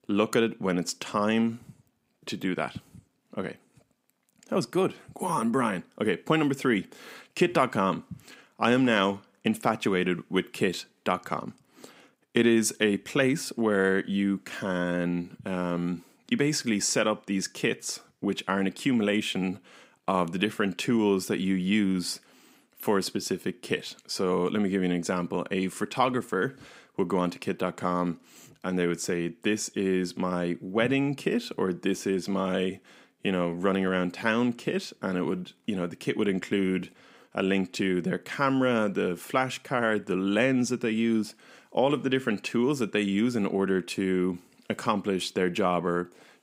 Look at it when it's time to do that. Okay. That was good. Go on, Brian. Okay. Point number three kit.com. I am now infatuated with kit.com. It is a place where you can um, you basically set up these kits, which are an accumulation of the different tools that you use for a specific kit. So let me give you an example. A photographer would go onto kit.com and they would say, this is my wedding kit or this is my you know running around town kit and it would you know the kit would include a link to their camera, the flash card, the lens that they use all of the different tools that they use in order to accomplish their job or